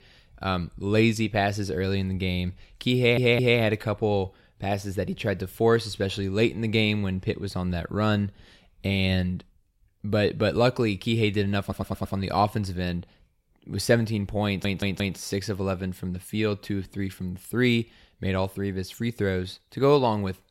um, lazy passes early in the game kihei had a couple passes that he tried to force especially late in the game when pitt was on that run And but but luckily kihei did enough on the offensive end with 17 points 6 of 11 from the field 2 of 3 from the 3 made all three of his free throws to go along with